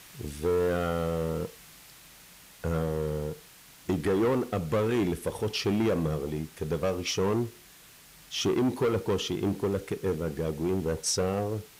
וההיגיון וה... הבריא, לפחות שלי אמר לי, כדבר ראשון, שעם כל הקושי, עם כל הכאב, הגעגועים והצער,